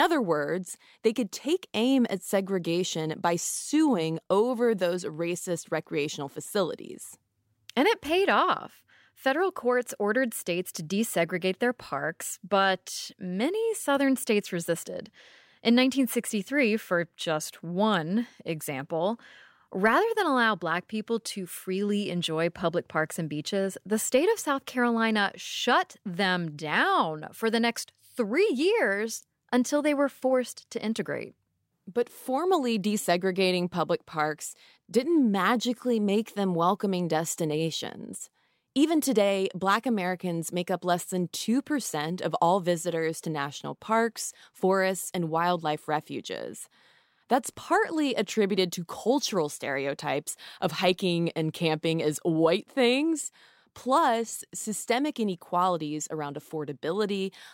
other words, they could take aim at segregation by suing over those racist recreational facilities. And it paid off. Federal courts ordered states to desegregate their parks, but many southern states resisted. In 1963, for just one example, rather than allow black people to freely enjoy public parks and beaches, the state of South Carolina shut them down for the next three years until they were forced to integrate. But formally desegregating public parks didn't magically make them welcoming destinations. Even today, Black Americans make up less than 2% of all visitors to national parks, forests, and wildlife refuges. That's partly attributed to cultural stereotypes of hiking and camping as white things. Plus, systemic inequalities around affordability,